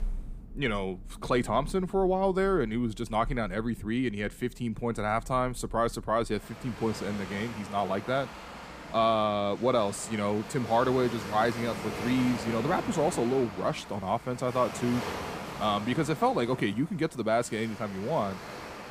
You know, Clay Thompson for a while there, and he was just knocking down every three, and he had 15 points at halftime. Surprise, surprise! He had 15 points to end the game. He's not like that. Uh, what else? You know, Tim Hardaway just rising up for threes. You know, the Raptors are also a little rushed on offense. I thought too, um, because it felt like okay, you can get to the basket anytime you want,